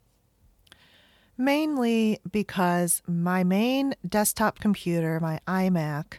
mainly because my main desktop computer my imac